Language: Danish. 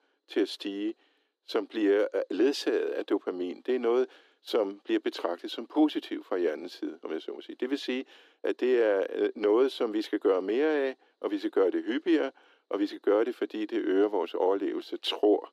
til at stige, som bliver ledsaget af dopamin, det er noget som bliver betragtet som positivt fra hjernens side om jeg så må sige. Det vil sige at det er noget som vi skal gøre mere af, og vi skal gøre det hyppigere, og vi skal gøre det fordi det øger vores overlevelse, tror